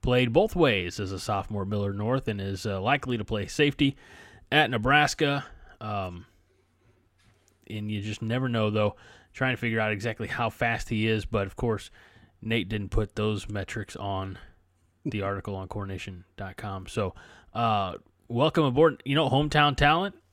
played both ways as a sophomore at Miller North and is uh, likely to play safety at Nebraska. Um and you just never know though, trying to figure out exactly how fast he is. But of course, Nate didn't put those metrics on the article on Coronation.com. So uh welcome aboard. You know, hometown talent,